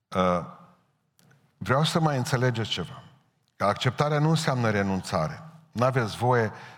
Vreau să mai înțelegeți ceva. Că acceptarea nu înseamnă renunțare. Nu aveți voie